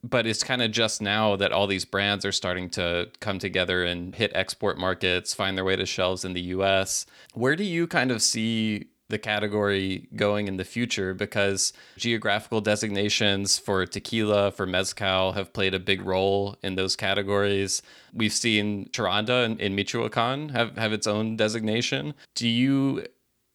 but it's kind of just now that all these brands are starting to come together and hit export markets, find their way to shelves in the US. Where do you kind of see? The category going in the future because geographical designations for tequila for mezcal have played a big role in those categories. We've seen Tequenda in, in Michoacan have, have its own designation. Do you